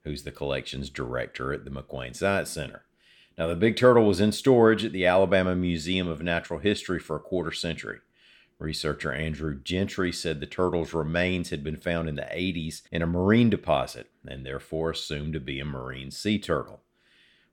who's the collections director at the McQuain Science Center. Now the Big Turtle was in storage at the Alabama Museum of Natural History for a quarter century. Researcher Andrew Gentry said the turtle's remains had been found in the 80s in a marine deposit and therefore assumed to be a marine sea turtle.